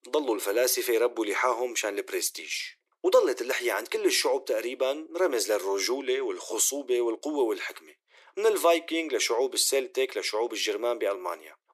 ضلوا الفلاسفة يربوا لحاهم شان البريستيج وضلت اللحيه عند كل الشعوب تقريبا رمز للرجوله والخصوبه والقوه والحكمه، من الفايكنج لشعوب السلتيك لشعوب الجرمان بالمانيا،